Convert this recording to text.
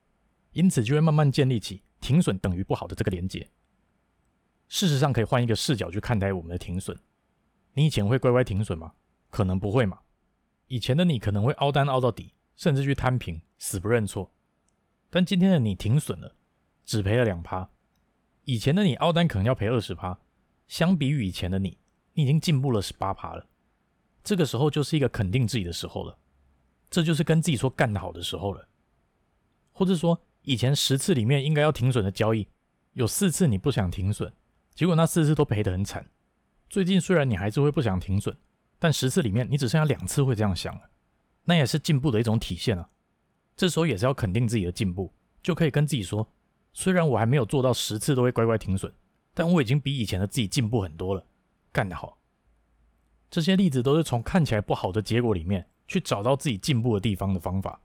因此就会慢慢建立起停损等于不好的这个连结。事实上，可以换一个视角去看待我们的停损。你以前会乖乖停损吗？可能不会嘛。以前的你可能会凹单凹到底，甚至去摊平，死不认错。但今天的你停损了，只赔了两趴。以前的你，奥丹可能要赔二十趴，相比于以前的你，你已经进步了十八趴了。这个时候就是一个肯定自己的时候了，这就是跟自己说干得好的时候了。或者说，以前十次里面应该要停损的交易，有四次你不想停损，结果那四次都赔得很惨。最近虽然你还是会不想停损，但十次里面你只剩下两次会这样想了，那也是进步的一种体现啊。这时候也是要肯定自己的进步，就可以跟自己说。虽然我还没有做到十次都会乖乖停损，但我已经比以前的自己进步很多了。干得好！这些例子都是从看起来不好的结果里面去找到自己进步的地方的方法